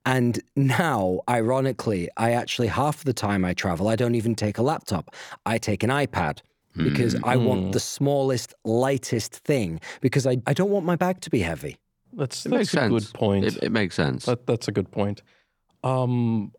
And now, ironically, I actually, half the time I travel, I don't even take a laptop. I take an iPad hmm. because I hmm. want the smallest, lightest thing because I don't want my bag to be heavy. That's, that's makes a sense. good point. It, it makes sense. That, that's a good point. Um,